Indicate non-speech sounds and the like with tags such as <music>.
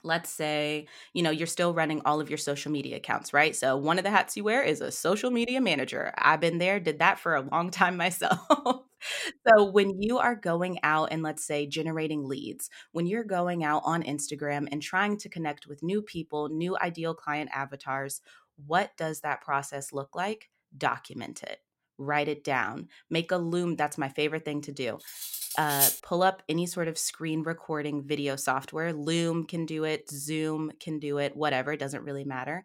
Let's say, you know, you're still running all of your social media accounts, right? So, one of the hats you wear is a social media manager. I've been there, did that for a long time myself. <laughs> so, when you are going out and let's say generating leads, when you're going out on Instagram and trying to connect with new people, new ideal client avatars, what does that process look like? Document it. Write it down. Make a Loom, that's my favorite thing to do. Uh, pull up any sort of screen recording video software. Loom can do it, Zoom can do it, whatever, it doesn't really matter.